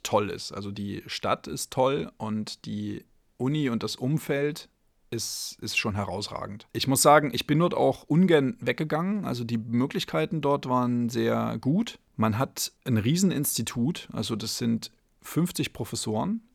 toll ist. Also die Stadt ist toll und die Uni und das Umfeld ist, ist schon herausragend. Ich muss sagen, ich bin dort auch ungern weggegangen. Also die Möglichkeiten dort waren sehr gut. Man hat ein Rieseninstitut. Also das sind... 50 Professoren,